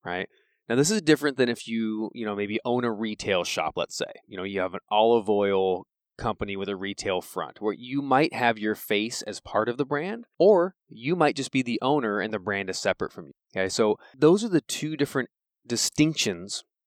right? Now this is different than if you, you know, maybe own a retail shop, let's say. You know, you have an olive oil company with a retail front where you might have your face as part of the brand or you might just be the owner and the brand is separate from you okay so those are the two different distinctions